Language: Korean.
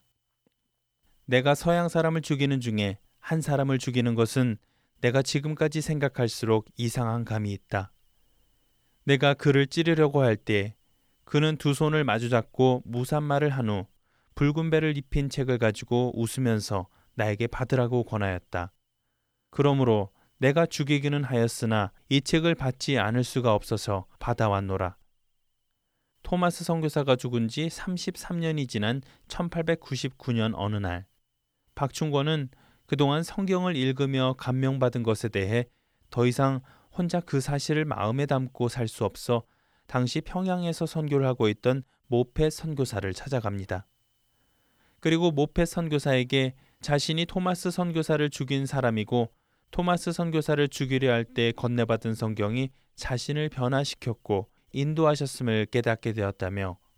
내가 서양 사람을 죽이는 중에 한 사람을 죽이는 것은 내가 지금까지 생각할수록 이상한 감이 있다 내가 그를 찌르려고 할때 그는 두 손을 마주잡고 무산말을 한후 붉은 배를 입힌 책을 가지고 웃으면서 나에게 받으라고 권하였다 그러므로 내가 죽이기는 하였으나 이 책을 받지 않을 수가 없어서 받아왔노라. 토마스 선교사가 죽은 지 33년이 지난 1899년 어느 날, 박충권은 그동안 성경을 읽으며 감명받은 것에 대해 더 이상 혼자 그 사실을 마음에 담고 살수 없어 당시 평양에서 선교를 하고 있던 모패 선교사를 찾아갑니다. 그리고 모패 선교사에게 자신이 토마스 선교사를 죽인 사람이고 토마스 선교사를 죽이려 할때 건네받은 성경이 자신을 변화시켰고 인도하셨음을 깨닫게 되었다며